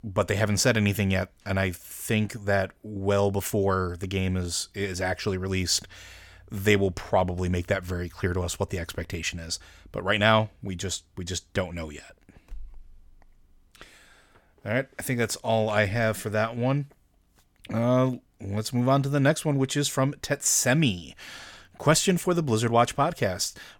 but they haven't said anything yet and i think that well before the game is, is actually released they will probably make that very clear to us what the expectation is but right now we just we just don't know yet all right i think that's all i have for that one uh, Let's move on to the next one, which is from Tetsemi question for the blizzard watch podcast.